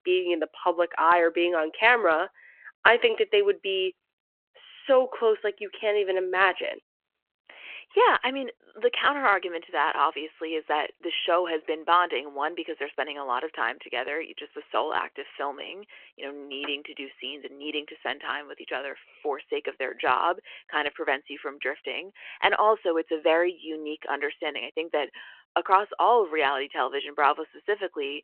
being in the public eye or being on camera, I think that they would be so close like you can't even imagine yeah i mean the counter argument to that obviously is that the show has been bonding one because they're spending a lot of time together just the sole act of filming you know needing to do scenes and needing to spend time with each other for sake of their job kind of prevents you from drifting and also it's a very unique understanding i think that across all of reality television bravo specifically